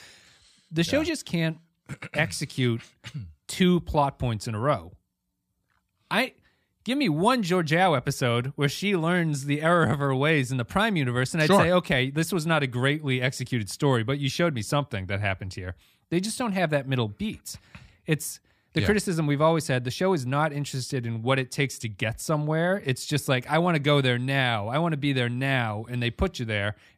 The show yeah. just can't execute two plot points in a row. I. Give me one Georgia episode where she learns the error of her ways in the prime universe. And I'd sure. say, OK, this was not a greatly executed story, but you showed me something that happened here. They just don't have that middle beat. It's the yeah. criticism we've always had. The show is not interested in what it takes to get somewhere. It's just like, I want to go there now. I want to be there now. And they put you there